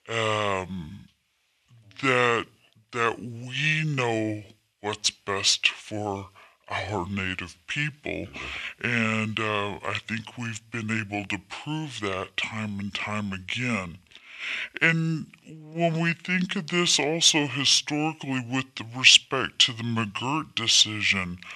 that that we know. What's best for our native people. Yeah. And uh, I think we've been able to prove that time and time again. And when we think of this also historically with the respect to the McGirt decision,